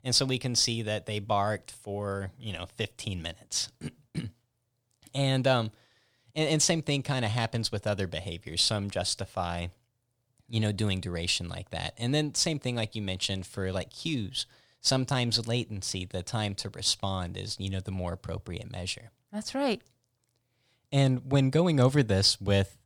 and so we can see that they barked for you know fifteen minutes, and um, and, and same thing kind of happens with other behaviors. Some justify, you know, doing duration like that, and then same thing like you mentioned for like cues. Sometimes latency, the time to respond, is you know the more appropriate measure. That's right. And when going over this with